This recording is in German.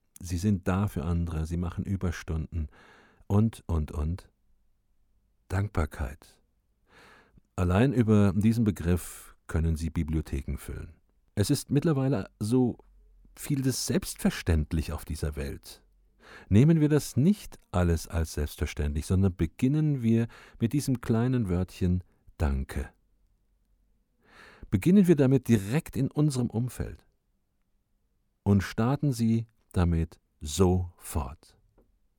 Sie sind da für andere. Sie machen Überstunden. Und, und, und Dankbarkeit. Allein über diesen Begriff können sie Bibliotheken füllen. Es ist mittlerweile so vieles selbstverständlich auf dieser Welt nehmen wir das nicht alles als selbstverständlich sondern beginnen wir mit diesem kleinen wörtchen danke beginnen wir damit direkt in unserem umfeld und starten sie damit sofort